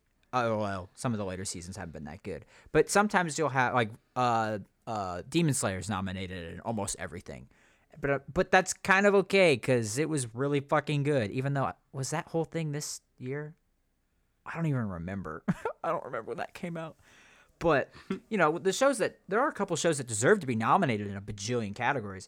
Oh well, some of the later seasons haven't been that good. But sometimes you'll have like uh uh Demon Slayers nominated in almost everything, but uh, but that's kind of okay because it was really fucking good. Even though was that whole thing this year? I don't even remember. I don't remember when that came out. But you know the shows that there are a couple shows that deserve to be nominated in a bajillion categories.